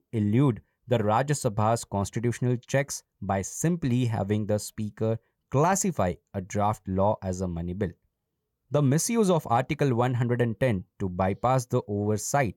elude the Rajya Sabha's constitutional checks by simply having the Speaker classify a draft law as a money bill. The misuse of Article 110 to bypass the oversight